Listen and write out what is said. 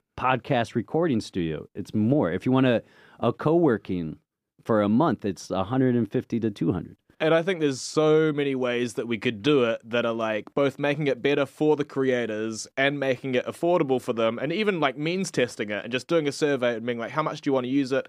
podcast recording studio it's more if you want a, a co-working for a month it's 150 to 200 and i think there's so many ways that we could do it that are like both making it better for the creators and making it affordable for them and even like means testing it and just doing a survey and being like how much do you want to use it